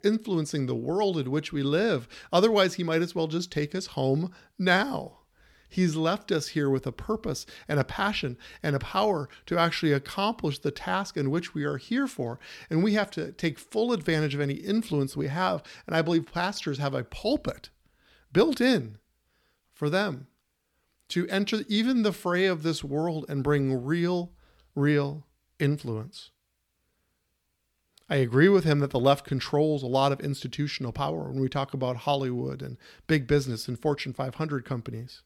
influencing the world in which we live. Otherwise, he might as well just take us home now. He's left us here with a purpose and a passion and a power to actually accomplish the task in which we are here for. And we have to take full advantage of any influence we have. And I believe pastors have a pulpit built in for them to enter even the fray of this world and bring real, real influence. I agree with him that the left controls a lot of institutional power when we talk about Hollywood and big business and Fortune 500 companies.